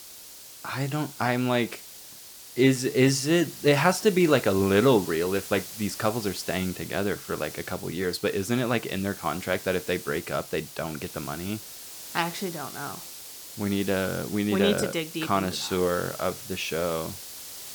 I don't. I'm like is is it it has to be like a little real if like these couples are staying together for like a couple years but isn't it like in their contract that if they break up they don't get the money i actually don't know we need a we need, we need a to dig deep connoisseur of the show